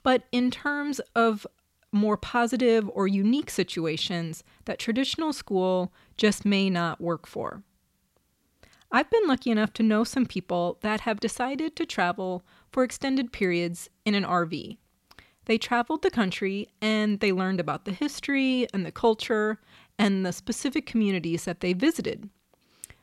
but in terms of more positive or unique situations that traditional school just may not work for. I've been lucky enough to know some people that have decided to travel for extended periods in an RV. They traveled the country and they learned about the history and the culture and the specific communities that they visited.